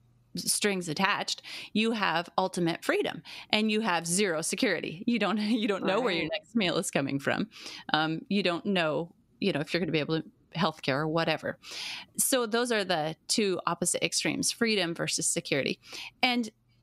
strings attached, you have ultimate freedom and you have zero security. You don't, you don't know right. where your next meal is coming from. Um, you don't know, you know, if you're going to be able to healthcare or whatever. So those are the two opposite extremes, freedom versus security. And